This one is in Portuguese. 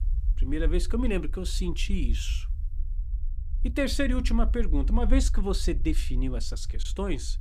Primeira vez que eu me lembro que eu senti isso. E terceira e última pergunta, uma vez que você definiu essas questões,